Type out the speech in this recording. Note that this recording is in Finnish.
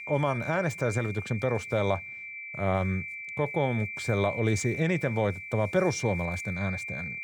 oman äänestäjäselvityksen perusteella äm, kokoomuksella olisi eniten voitettava perussuomalaisten äänestäjän